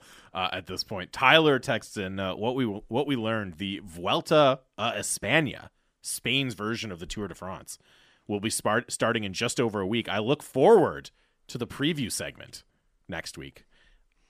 uh, at this point. Tyler texts in uh, what we what we learned the Vuelta a Espana, Spain's version of the Tour de France will be start, starting in just over a week. I look forward to the preview segment next week.